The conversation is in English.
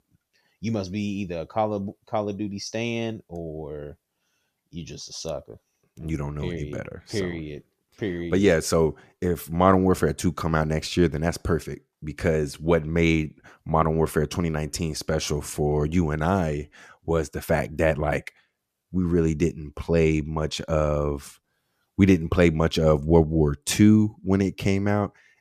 you must be either a Call of, Call of Duty stand or you're just a sucker. You don't know Period. any better. Period. So. Period. Period. But yeah, so if Modern Warfare 2 come out next year, then that's perfect because what made Modern Warfare 2019 special for you and I was the fact that like we really didn't play much of we didn't play much of World War 2 when it came out